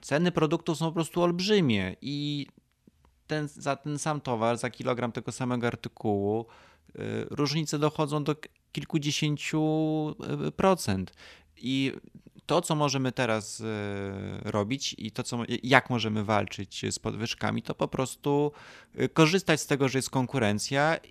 ceny produktów są po prostu olbrzymie i ten, za ten sam towar, za kilogram tego samego artykułu różnice dochodzą do kilkudziesięciu procent i... To, co możemy teraz robić i to, co, jak możemy walczyć z podwyżkami, to po prostu korzystać z tego, że jest konkurencja